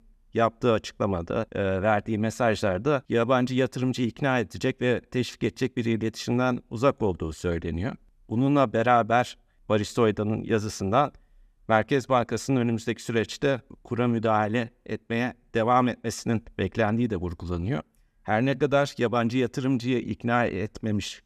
yaptığı açıklamada, e, verdiği mesajlarda yabancı yatırımcı ikna edecek ve teşvik edecek bir iletişimden uzak olduğu söyleniyor. Bununla beraber Baristoyda'nın yazısından Merkez Bankası'nın önümüzdeki süreçte kura müdahale etmeye devam etmesinin beklendiği de vurgulanıyor. Her ne kadar yabancı yatırımcıya ikna etmemiş